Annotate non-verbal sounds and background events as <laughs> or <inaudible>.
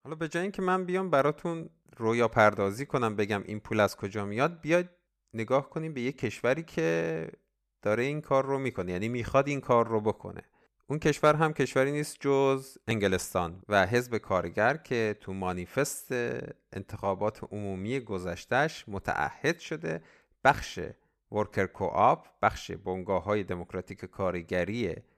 <laughs> نگاه کنیم به یه کشوری که داره این کار رو میکنه یعنی میخواد این کار رو بکنه اون کشور هم کشوری نیست جز انگلستان و حزب کارگر که تو مانیفست انتخابات عمومی گذشتهش متعهد شده بخش ورکر کوآپ بخش بنگاه های دموکراتیک کارگری